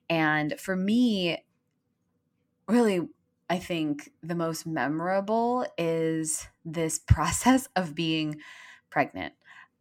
And for me, really I think the most memorable is this process of being. Pregnant.